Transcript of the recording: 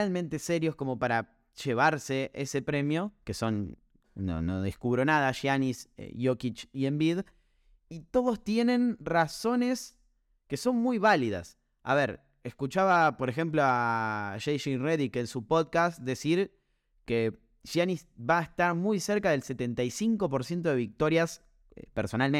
serios como para llevarse ese premio, que son. No, no descubro nada: Giannis, Jokic y Envid. Y todos tienen razones que son muy válidas. A ver, escuchaba, por ejemplo, a JJ Redick en su podcast decir que Giannis va a estar muy cerca del 75% de victorias eh,